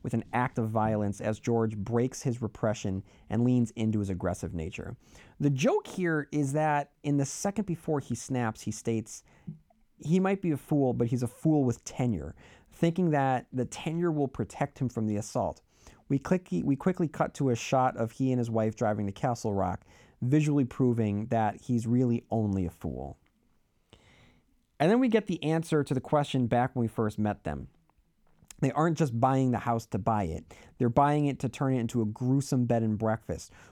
with an act of violence as George breaks his repression and leans into his aggressive nature. The joke here is that in the second before he snaps, he states he might be a fool, but he's a fool with tenure, thinking that the tenure will protect him from the assault. We, click, we quickly cut to a shot of he and his wife driving to Castle Rock, visually proving that he's really only a fool and then we get the answer to the question back when we first met them they aren't just buying the house to buy it they're buying it to turn it into a gruesome bed and breakfast